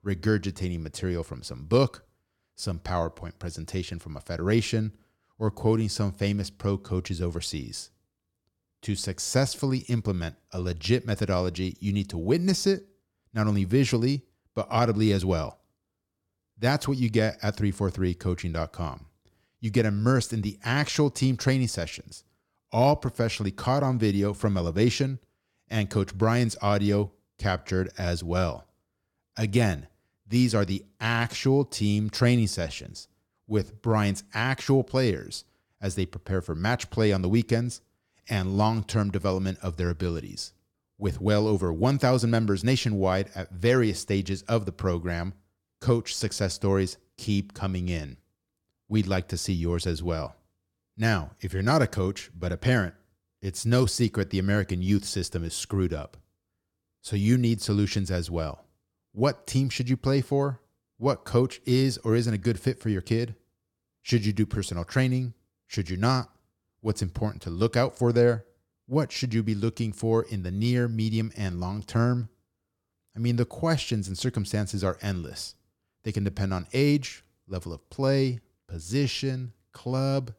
regurgitating material from some book, some PowerPoint presentation from a federation, or quoting some famous pro coaches overseas. To successfully implement a legit methodology, you need to witness it, not only visually, but audibly as well. That's what you get at 343coaching.com. You get immersed in the actual team training sessions, all professionally caught on video from Elevation and Coach Brian's audio captured as well. Again, these are the actual team training sessions with Brian's actual players as they prepare for match play on the weekends. And long term development of their abilities. With well over 1,000 members nationwide at various stages of the program, coach success stories keep coming in. We'd like to see yours as well. Now, if you're not a coach, but a parent, it's no secret the American youth system is screwed up. So you need solutions as well. What team should you play for? What coach is or isn't a good fit for your kid? Should you do personal training? Should you not? what's important to look out for there what should you be looking for in the near medium and long term i mean the questions and circumstances are endless they can depend on age level of play position club